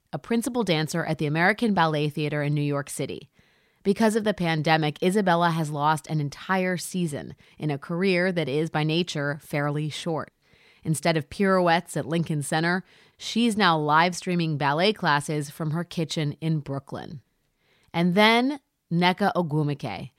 a principal dancer at the American Ballet Theater in New York City. Because of the pandemic, Isabella has lost an entire season in a career that is, by nature, fairly short. Instead of pirouettes at Lincoln Center, she's now live streaming ballet classes from her kitchen in Brooklyn. And then, Neka Ogumike,